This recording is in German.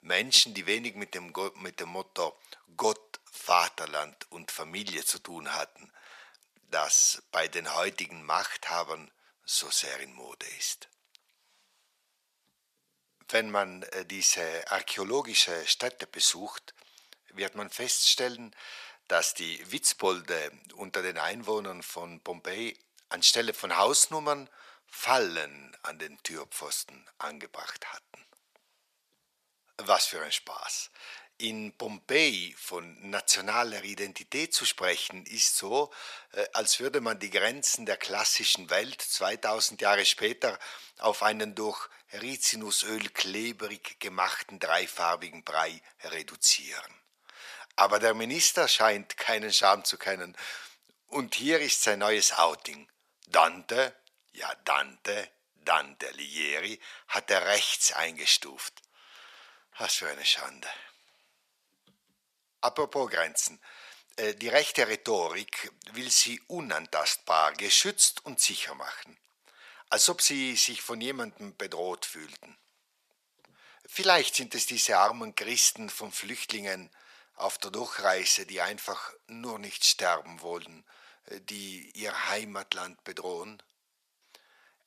Menschen, die wenig mit dem, Go- mit dem Motto Gott, Vaterland und Familie zu tun hatten, das bei den heutigen Machthabern so sehr in Mode ist. Wenn man diese archäologische Stätte besucht, wird man feststellen, dass die Witzbolde unter den Einwohnern von Pompeji anstelle von Hausnummern Fallen an den Türpfosten angebracht hatten. Was für ein Spaß. In Pompeji von nationaler Identität zu sprechen, ist so, als würde man die Grenzen der klassischen Welt 2000 Jahre später auf einen durch Rizinusöl klebrig gemachten dreifarbigen Brei reduzieren. Aber der Minister scheint keinen Scham zu kennen, und hier ist sein neues Outing. Dante, ja Dante, Dante, Lieri, hat er rechts eingestuft. Was für eine Schande. Apropos Grenzen, die rechte Rhetorik will sie unantastbar geschützt und sicher machen, als ob sie sich von jemandem bedroht fühlten. Vielleicht sind es diese armen Christen von Flüchtlingen auf der Durchreise, die einfach nur nicht sterben wollen, die ihr Heimatland bedrohen.